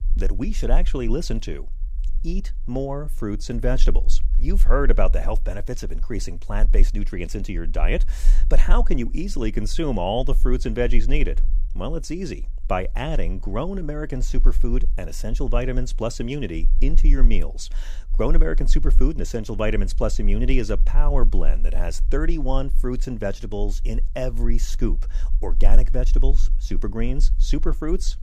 that we should actually listen to. Eat more fruits and vegetables. You've heard about the health benefits of increasing plant based nutrients into your diet, but how can you easily consume all the fruits and veggies needed? Well, it's easy. By adding Grown American Superfood and Essential Vitamins Plus Immunity into your meals. Grown American Superfood and Essential Vitamins Plus Immunity is a power blend that has 31 fruits and vegetables in every scoop organic vegetables, super greens, super fruits,